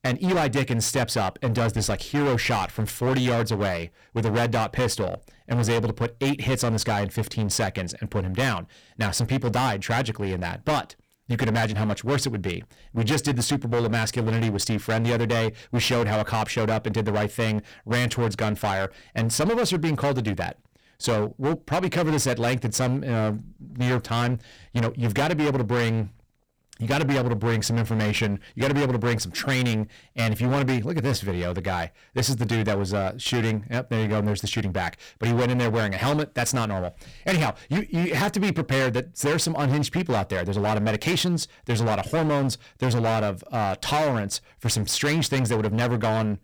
and eli dickens steps up and does this like hero shot from 40 yards away with a red dot pistol and was able to put eight hits on this guy in 15 seconds and put him down now some people died tragically in that but you can imagine how much worse it would be we just did the super bowl of masculinity with steve friend the other day we showed how a cop showed up and did the right thing ran towards gunfire and some of us are being called to do that so we'll probably cover this at length at some uh, near time. You know, you've got to be able to bring, you got to be able to bring some information. You got to be able to bring some training. And if you want to be, look at this video. The guy, this is the dude that was uh, shooting. Yep, there you go, and there's the shooting back. But he went in there wearing a helmet. That's not normal. Anyhow, you you have to be prepared that there are some unhinged people out there. There's a lot of medications. There's a lot of hormones. There's a lot of uh, tolerance for some strange things that would have never gone